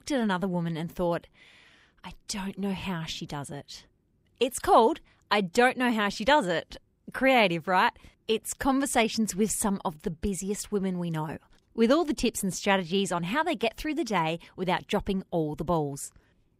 at another woman and thought, I don't know how she does it. It's called I Don't Know How She Does It. Creative, right? It's Conversations with Some of the Busiest Women We Know. With all the tips and strategies on how they get through the day without dropping all the balls.